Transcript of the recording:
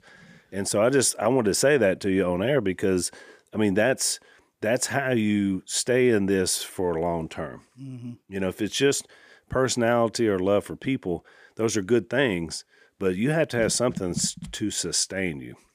and so i just i wanted to say that to you on air because i mean that's that's how you stay in this for long term mm-hmm. you know if it's just personality or love for people those are good things but you have to have something to sustain you